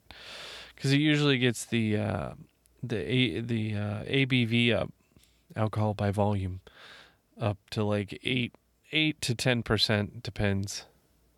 because it usually gets the uh, the a, the uh, ABV up alcohol by volume up to like eight eight to ten percent depends